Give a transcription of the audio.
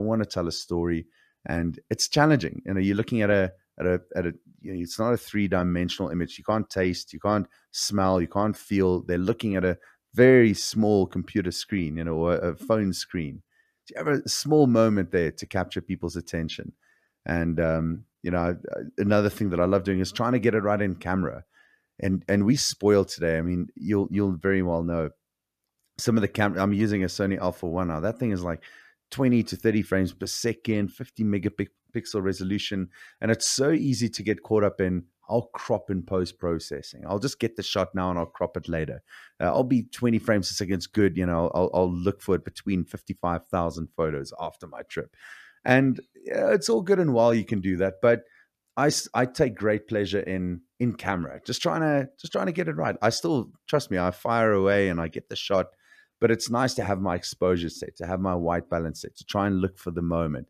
want to tell a story and it's challenging. You know, you're looking at a at a at a you know, it's not a three dimensional image. You can't taste, you can't smell, you can't feel they're looking at a very small computer screen, you know, or a phone screen. Do so you have a small moment there to capture people's attention. And um you know another thing that i love doing is trying to get it right in camera and and we spoiled today i mean you'll you'll very well know some of the camera i'm using a sony alpha 1 now. that thing is like 20 to 30 frames per second 50 megapixel resolution and it's so easy to get caught up in i'll crop in post processing i'll just get the shot now and i'll crop it later uh, i'll be 20 frames a second good you know i'll I'll look for it between 55000 photos after my trip and yeah, it's all good. And while well. you can do that, but I, I take great pleasure in, in camera, just trying to, just trying to get it right. I still trust me. I fire away and I get the shot, but it's nice to have my exposure set, to have my white balance set, to try and look for the moment,